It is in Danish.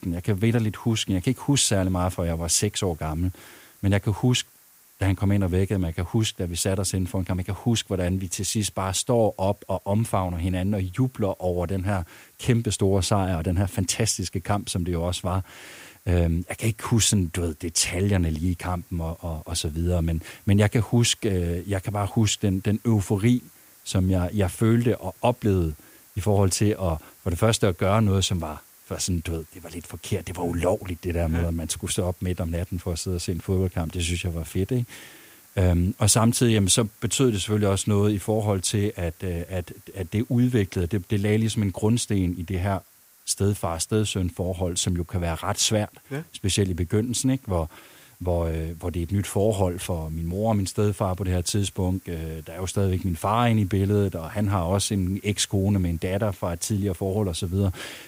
huske, den. Jeg, kan huske den. jeg kan ikke huske særlig meget, for jeg var seks år gammel. Men jeg kan huske, da han kom ind og vækkede, man kan huske, da vi satte os indenfor for en kamp, man kan huske, hvordan vi til sidst bare står op og omfavner hinanden og jubler over den her kæmpe store sejr og den her fantastiske kamp, som det jo også var. Jeg kan ikke huske sådan, du ved, detaljerne lige i kampen og, og, og så videre, men, men jeg, kan huske, jeg, kan bare huske den, den eufori, som jeg, jeg følte og oplevede i forhold til at for det første at gøre noget, som var var sådan, du ved, det var lidt forkert, det var ulovligt det der med, at man skulle stå op midt om natten for at sidde og se en fodboldkamp, det synes jeg var fedt, ikke? Øhm, og samtidig, jamen, så betød det selvfølgelig også noget i forhold til, at at, at det udviklede, det, det lagde ligesom en grundsten i det her stedfar-stedsøn-forhold, som jo kan være ret svært, specielt i begyndelsen, ikke? Hvor hvor, øh, hvor det er et nyt forhold for min mor og min stedfar på det her tidspunkt. Øh, der er jo stadigvæk min far ind i billedet, og han har også en eks med en datter fra et tidligere forhold osv. Så, videre.